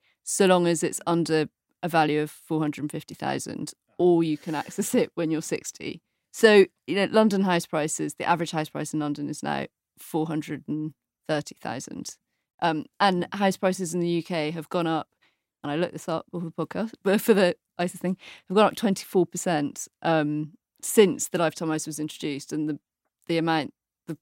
so long as it's under a value of 450,000, or you can access it when you're 60. So, you know, London house prices the average house price in London is now 430,000. Um, and house prices in the UK have gone up and I looked this up for the podcast, but for the ISIS thing have gone up 24% um, since the Lifetime Ice was introduced and the, the amount the